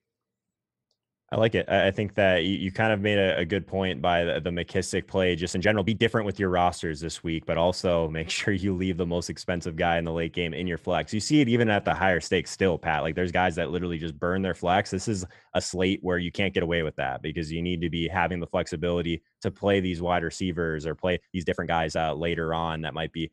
I like it. I think that you kind of made a good point by the, the McKissick play. Just in general, be different with your rosters this week, but also make sure you leave the most expensive guy in the late game in your flex. You see it even at the higher stakes. Still, Pat, like there's guys that literally just burn their flex. This is a slate where you can't get away with that because you need to be having the flexibility to play these wide receivers or play these different guys uh, later on. That might be